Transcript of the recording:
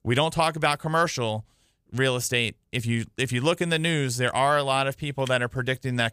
we don't talk about commercial real estate. If you if you look in the news, there are a lot of people that are predicting that